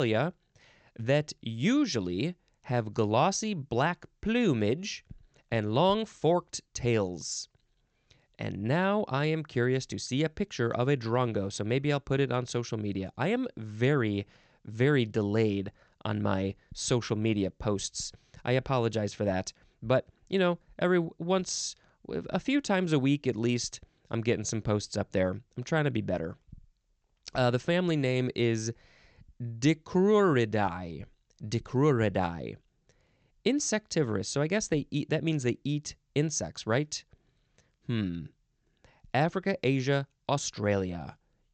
that usually have glossy black plumage and long forked tails. And now I am curious to see a picture of a drongo, so maybe I'll put it on social media. I am very very delayed on my social media posts. I apologize for that, but you know, every once, a few times a week at least, I'm getting some posts up there. I'm trying to be better. Uh, the family name is Dicruridae. Dicruridae. Insectivorous. So I guess they eat, that means they eat insects, right? Hmm. Africa, Asia, Australia.